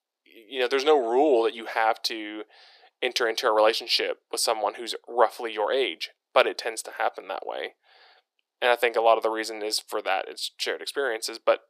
you know, there's no rule that you have to enter into a relationship with someone who's roughly your age, but it tends to happen that way. And I think a lot of the reason is for that it's shared experiences. But